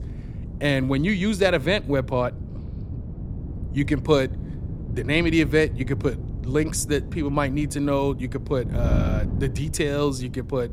And when you use that event web part, you can put the name of the event, you can put Links that people might need to know. You could put uh, the details. You could put